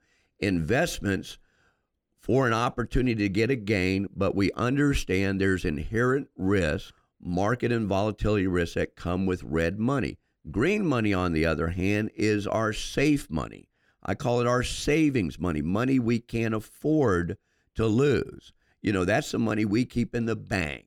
investments for an opportunity to get a gain. But we understand there's inherent risk, market and volatility risks that come with red money. Green money, on the other hand, is our safe money. I call it our savings money, money we can't afford to lose. You know, that's the money we keep in the